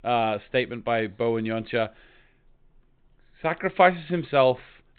statement by bo and yoncha, sacrifices himself.